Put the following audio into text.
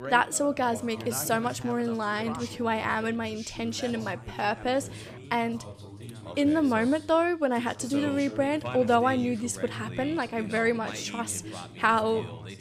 that's orgasmic is so much more in line with who i am and my intention and my purpose and in the moment though when i had to do the rebrand although i knew this would happen like i very much trust how